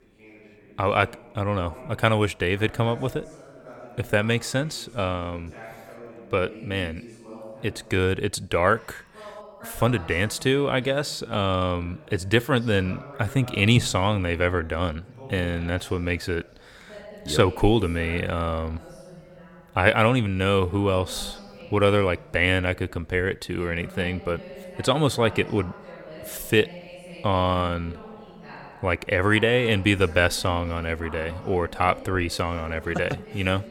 I, I don't know i kind of wish dave had come up with it if that makes sense um, but man it's good it's dark fun to dance to i guess um, it's different than i think any song they've ever done and that's what makes it yep. so cool to me um, I, I don't even know who else what other like band i could compare it to or anything but it's almost like it would fit on like every day and be the best song on every day or top three song on every day you know